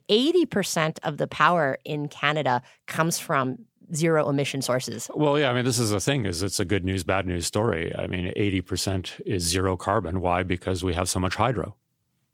80% of the power in Canada comes from zero emission sources well yeah i mean this is the thing is it's a good news bad news story i mean 80% is zero carbon why because we have so much hydro right? that's